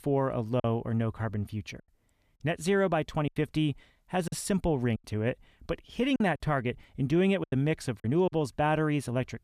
for a low or no carbon future? Net zero by 2050 has a simple ring to it, but hitting that target and doing it with a mix of renewables, batteries, electric